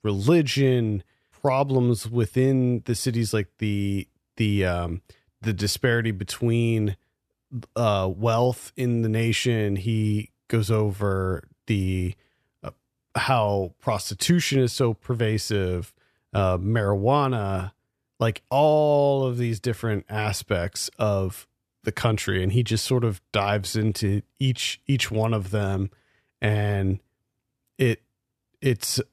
religion problems within the cities like the the um the disparity between uh wealth in the nation he goes over the uh, how prostitution is so pervasive uh, marijuana, like all of these different aspects of the country. And he just sort of dives into each, each one of them. And it, it's,